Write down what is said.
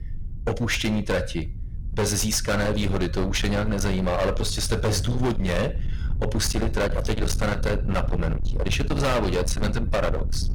opuštění trati, bez získané výhody, to už je nějak nezajímá, ale prostě jste bezdůvodně opustili trať a teď dostanete napomenutí. A když je to v závodě, se ten paradox.